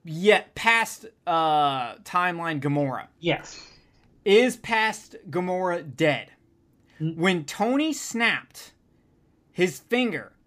yeah, past uh timeline Gamora. Yes, is past Gamora dead? N- when Tony snapped his finger